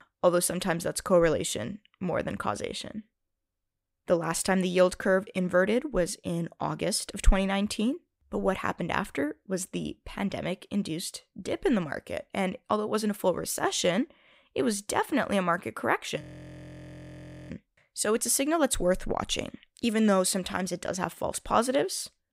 although sometimes that's correlation more than causation. The last time the yield curve inverted was in August of 2019. But what happened after was the pandemic induced dip in the market. And although it wasn't a full recession, it was definitely a market correction. So it's a signal that's worth watching. Even though sometimes it does have false positives,